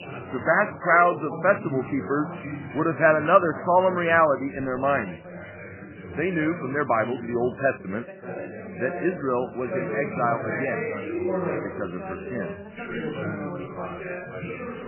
the vast crowds of festival keepers would have had another solemn reality in their minds. They knew from their Bibles, the Old Testament, that Israel was in exile again because of her sin.